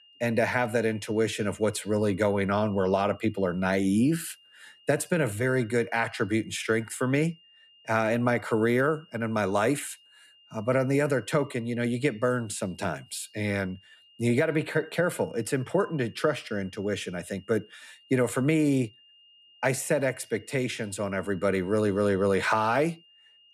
and to have that intuition of what's really going on, where a lot of people are naive. That's been a very good attribute and strength for me uh, in my career and in my life. Uh, But on the other token, you know, you get burned sometimes and you got to be careful. It's important to trust your intuition, I think. But, you know, for me, I set expectations on everybody really, really, really high,